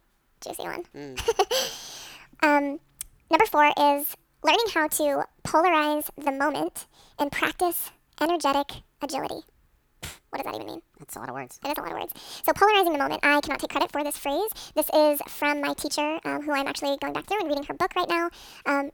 juicy one. Mm. um, number four is learning how to polarize the moment and practice. Energetic agility. What does that even mean? That's a lot of words. It is a lot of words. So, polarizing the moment. I cannot take credit for this phrase. This is from my teacher, um, who I'm actually going back through and reading her book right now. Um,